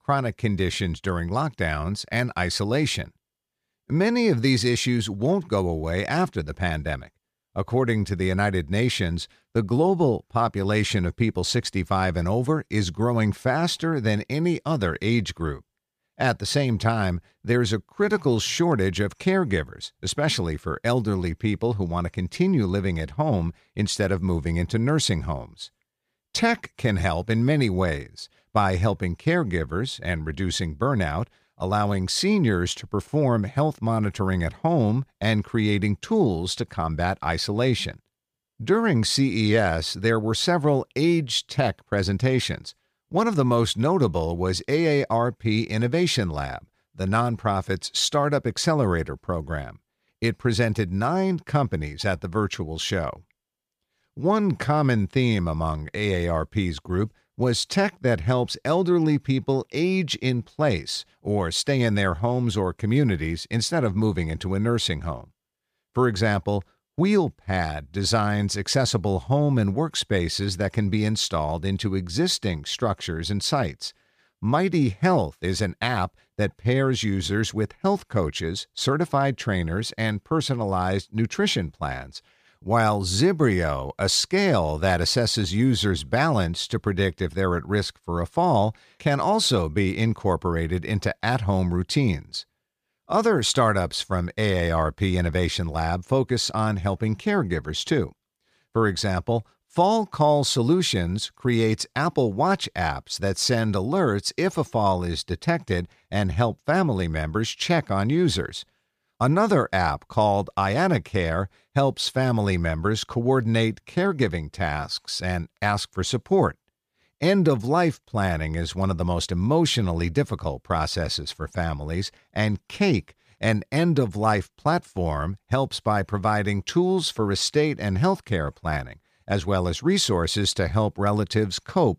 chronic conditions during lockdowns and isolation. Many of these issues won't go away after the pandemic. According to the United Nations, the global population of people 65 and over is growing faster than any other age group. At the same time, there's a critical shortage of caregivers, especially for elderly people who want to continue living at home instead of moving into nursing homes. Tech can help in many ways by helping caregivers and reducing burnout, allowing seniors to perform health monitoring at home, and creating tools to combat isolation. During CES, there were several age tech presentations. One of the most notable was AARP Innovation Lab, the nonprofit's Startup Accelerator program. It presented nine companies at the virtual show. One common theme among AARP's group was tech that helps elderly people age in place or stay in their homes or communities instead of moving into a nursing home. For example, Wheelpad designs accessible home and workspaces that can be installed into existing structures and sites. Mighty Health is an app that pairs users with health coaches, certified trainers, and personalized nutrition plans. While Zibrio, a scale that assesses users' balance to predict if they're at risk for a fall, can also be incorporated into at home routines. Other startups from AARP Innovation Lab focus on helping caregivers too. For example, Fall Call Solutions creates Apple Watch apps that send alerts if a fall is detected and help family members check on users. Another app called IANA Care helps family members coordinate caregiving tasks and ask for support. End-of-life planning is one of the most emotionally difficult processes for families, and Cake, an end-of-life platform, helps by providing tools for estate and healthcare planning, as well as resources to help relatives